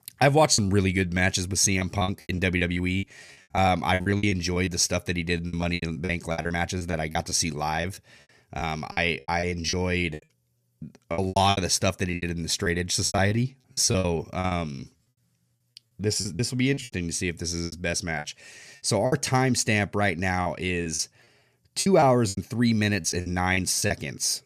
I've watched some really good matches with CM Punk in WWE. Um, I really enjoyed the stuff that he did in the Money in Bank ladder matches that I got to see live. Um, I I enjoyed a lot of the stuff that he did in the Straight Edge Society. So, um this is this will be interesting to see if this is his best match. So our timestamp right now is two hours and three minutes and nine seconds.